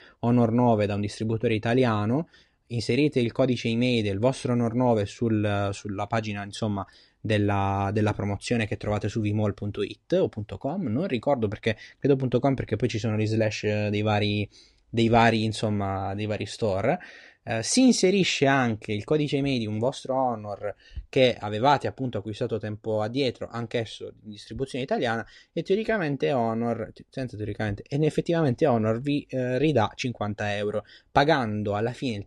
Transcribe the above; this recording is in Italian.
Honor 9 da un distributore italiano inserite il codice email del vostro Honor 9 sul, sulla pagina insomma, della, della promozione che trovate su Vimol.it o.com non ricordo perché credo.com perché poi ci sono gli slash dei vari, dei vari, insomma, dei vari store Uh, si inserisce anche il codice mail di un vostro Honor che avevate appunto acquistato tempo addietro, anch'esso esso in distribuzione italiana. E teoricamente Honor te- senza teoricamente, effettivamente Honor vi uh, ridà 50 euro, pagando alla fine il